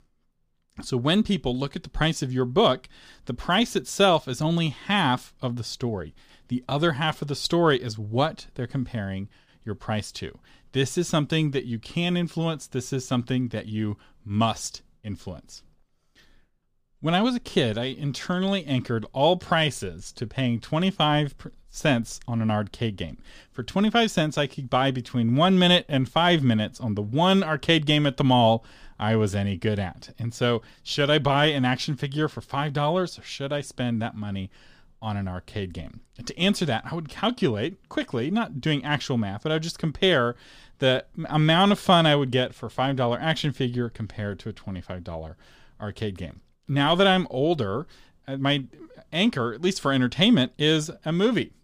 So, when people look at the price of your book, the price itself is only half of the story. The other half of the story is what they're comparing your price to. This is something that you can influence, this is something that you must influence. When I was a kid, I internally anchored all prices to paying 25 per- cents on an arcade game. For 25 cents, I could buy between one minute and five minutes on the one arcade game at the mall I was any good at. And so, should I buy an action figure for $5 or should I spend that money on an arcade game? And to answer that, I would calculate quickly, not doing actual math, but I would just compare the amount of fun I would get for a $5 action figure compared to a $25 arcade game. Now that I'm older, my anchor, at least for entertainment, is a movie,